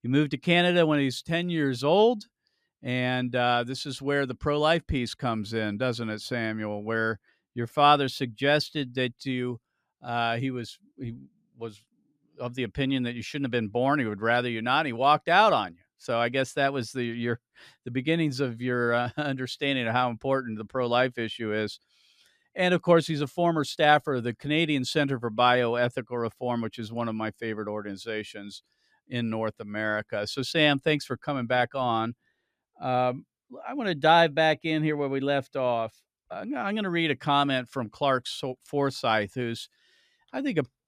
He moved to Canada when he was ten years old, and uh, this is where the pro life piece comes in, doesn't it, Samuel? Where your father suggested that you uh, he was he. Was of the opinion that you shouldn't have been born. He would rather you not. He walked out on you. So I guess that was the your the beginnings of your uh, understanding of how important the pro life issue is. And of course, he's a former staffer of the Canadian Center for Bioethical Reform, which is one of my favorite organizations in North America. So Sam, thanks for coming back on. Um, I want to dive back in here where we left off. I'm going to read a comment from Clark so- Forsyth, who's I think a